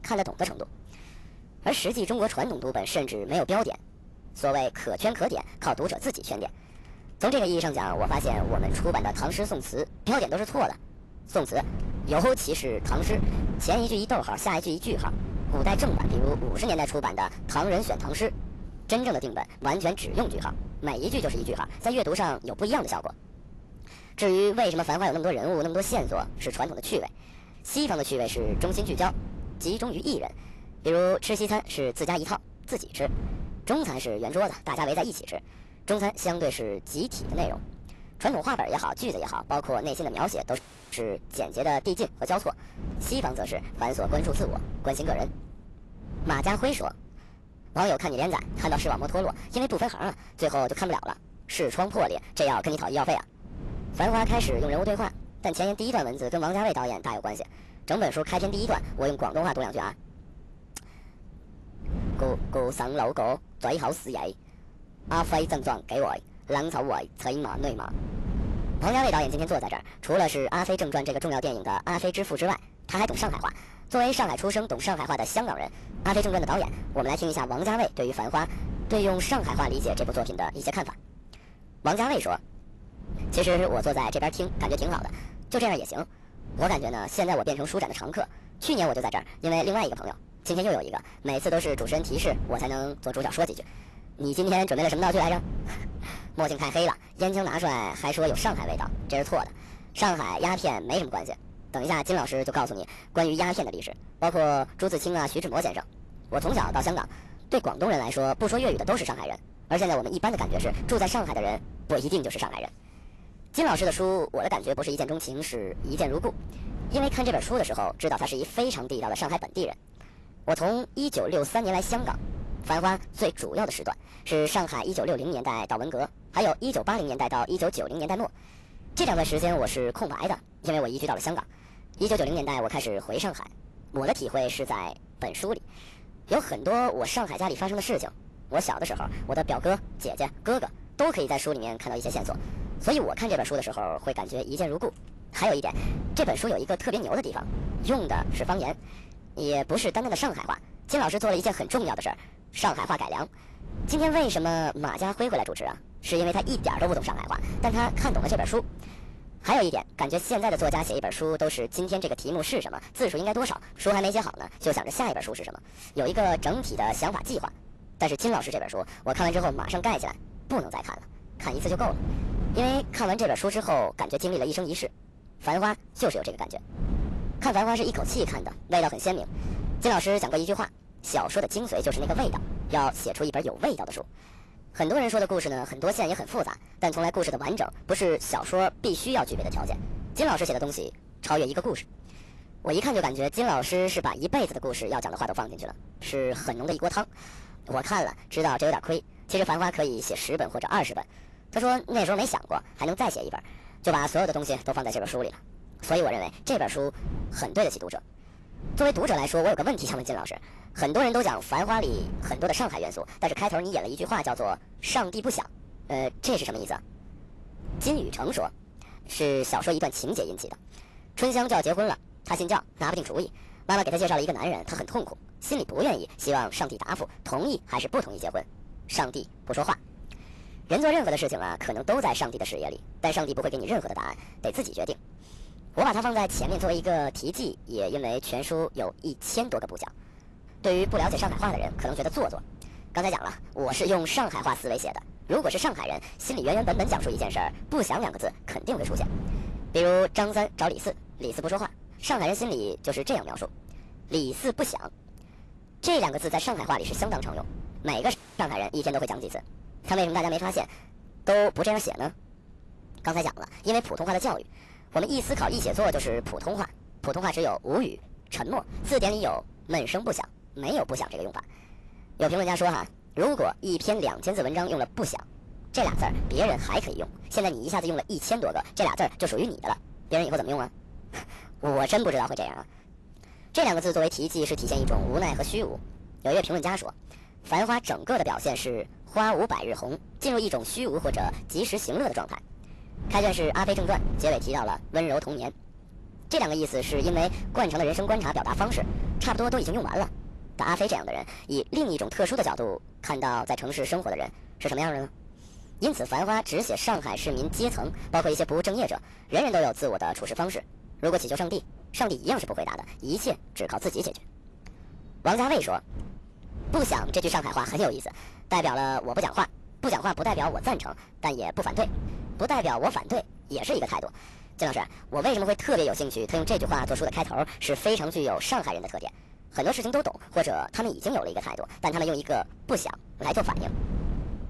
看得懂的程度。而实际，中国传统读本甚至没有标点，所谓可圈可点，靠读者自己圈点。从这个意义上讲，我发现我们出版的唐诗宋词标点都是错的。宋词，尤其是唐诗，前一句一逗号，下一句一句号。古代正版，比如五十年代出版的《唐人选唐诗》，真正的定本完全只用句号，每一句就是一句号，在阅读上有不一样的效果。至于为什么《繁花》有那么多人物、那么多线索，是传统的趣味。西方的趣味是中心聚焦，集中于一人，比如吃西餐是自家一套，自己吃；中餐是圆桌子，大家围在一起吃。中餐相对是集体的内容，传统话本也好，句子也好，包括内心的描写，都是简洁的递进和交错。西方则是繁琐，关注自我，关心个人。马家辉说。网友看你连载，看到视网膜脱落，因为不分行啊，最后就看不了了。视窗破裂，这要跟你讨医药费啊。繁花开始用人物对话，但前言第一段文字跟王家卫导演大有关系。整本书开篇第一段，我用广东话读两句啊。古古桑老狗最好死也，阿飞症状给我。兰草外，策马内马。王家卫导演今天坐在这儿，除了是《阿飞正传》这个重要电影的阿飞之父之外，他还懂上海话。作为上海出生、懂上海话的香港人，《阿飞正传》的导演，我们来听一下王家卫对于《繁花》，对用上海话理解这部作品的一些看法。王家卫说：“其实我坐在这边听，感觉挺好的，就这样也行。”我感觉呢，现在我变成书展的常客。去年我就在这儿，因为另外一个朋友，今天又有一个，每次都是主持人提示我才能做主角说几句。你今天准备了什么道具来着？墨镜太黑了，烟枪拿出来，还说有上海味道，这是错的。上海鸦片没什么关系。等一下，金老师就告诉你关于鸦片的历史，包括朱自清啊、徐志摩先生。我从小到香港，对广东人来说，不说粤语的都是上海人。而现在我们一般的感觉是，住在上海的人不一定就是上海人。金老师的书，我的感觉不是一见钟情，是一见如故。因为看这本书的时候，知道他是一非常地道的上海本地人。我从一九六三年来香港，繁花最主要的时段是上海一九六零年代到文革。还有一九八零年代到一九九零年代末，这两段时间我是空白的，因为我移居到了香港。一九九零年代我开始回上海，我的体会是在本书里有很多我上海家里发生的事情。我小的时候，我的表哥、姐姐、哥哥都可以在书里面看到一些线索，所以我看这本书的时候会感觉一见如故。还有一点。这本书有一个特别牛的地方，用的是方言，也不是单单的上海话。金老师做了一件很重要的事儿，上海话改良。今天为什么马家辉回来主持啊？是因为他一点都不懂上海话，但他看懂了这本书。还有一点，感觉现在的作家写一本书都是今天这个题目是什么字数应该多少，书还没写好呢，就想着下一本书是什么。有一个整体的想法计划，但是金老师这本书我看完之后马上盖起来，不能再看了，看一次就够了。因为看完这本书之后，感觉经历了一生一世，《繁花》就是有这个感觉。看《繁花》是一口气看的，味道很鲜明。金老师讲过一句话：小说的精髓就是那个味道，要写出一本有味道的书。很多人说的故事呢，很多线也很复杂，但从来故事的完整不是小说必须要具备的条件。金老师写的东西超越一个故事，我一看就感觉金老师是把一辈子的故事要讲的话都放进去了，是很浓的一锅汤。我看了知道这有点亏，其实《繁花》可以写十本或者二十本。他说那时候没想过还能再写一本。就把所有的东西都放在这本书里了，所以我认为这本书很对得起读者。作为读者来说，我有个问题想问金老师：很多人都讲《繁花》里很多的上海元素，但是开头你引了一句话叫做“上帝不想”，呃，这是什么意思啊？金宇澄说，是小说一段情节引起的。春香就要结婚了，他信教，拿不定主意。妈妈给他介绍了一个男人，他很痛苦，心里不愿意，希望上帝答复同意还是不同意结婚。上帝不说话。人做任何的事情啊，可能都在上帝的视野里，但上帝不会给你任何的答案，得自己决定。我把它放在前面作为一个题记，也因为全书有一千多个布讲，对于不了解上海话的人，可能觉得做作。刚才讲了。我是用上海话思维写的。如果是上海人，心里原原本本讲述一件事儿，不想两个字肯定会出现。比如张三找李四，李四不说话，上海人心里就是这样描述：“李四不想。这两个字在上海话里是相当常用，每个上海人一天都会讲几次。但为什么大家没发现，都不这样写呢？刚才讲了，因为普通话的教育，我们一思考一写作就是普通话。普通话只有无语、沉默。字典里有闷声不响，没有不响这个用法。有评论家说：“哈，如果一篇两千字文章用了不想这俩字儿，别人还可以用。现在你一下子用了一千多个这俩字儿，就属于你的了。别人以后怎么用啊？呵我真不知道会这样啊。”这两个字作为题记，是体现一种无奈和虚无。有一位评论家说：“繁花整个的表现是花无百日红，进入一种虚无或者及时行乐的状态。”开卷是《阿飞正传》，结尾提到了“温柔童年”。这两个意思是因为惯常的人生观察表达方式，差不多都已经用完了。但阿飞这样的人，以另一种特殊的角度。看到在城市生活的人是什么样的呢？因此，《繁花》只写上海市民阶层，包括一些不务正业者，人人都有自我的处事方式。如果祈求上帝，上帝一样是不回答的，一切只靠自己解决。王家卫说：“不想”这句上海话很有意思，代表了我不讲话，不讲话不代表我赞成，但也不反对。不代表我反对，也是一个态度。金老师，我为什么会特别有兴趣？他用这句话做书的开头是非常具有上海人的特点。很多事情都懂，或者他们已经有了一个态度，但他们用一个不想来做反应